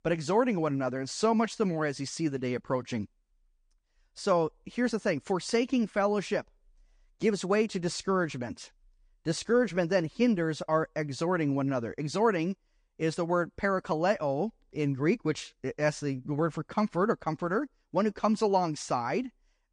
but exhorting one another, and so much the more as you see the day approaching. So here's the thing Forsaking fellowship gives way to discouragement. Discouragement then hinders our exhorting one another. Exhorting is the word parakaleo in Greek, which is the word for comfort or comforter, one who comes alongside